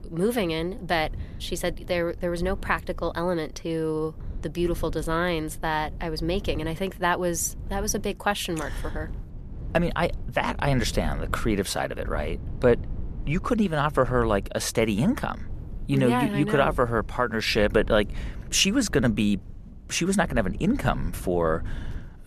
moving in. But she said there there was no practical element to the beautiful designs that I was making, and I think that was that was a big question mark for her. I mean, I that I understand the creative side of it, right? But you couldn't even offer her like a steady income. You know, yeah, you, you know. could offer her a partnership, but like she was going to be. She was not going to have an income for